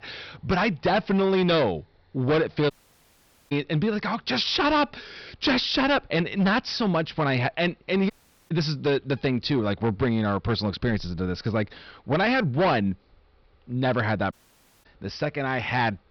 but I definitely know what it feels being and be like, oh, just shut up, just shut up. And not so much when I had. And and here's this is the the thing too. Like we're bringing our personal experiences into this because like when I had one, never had that The second I had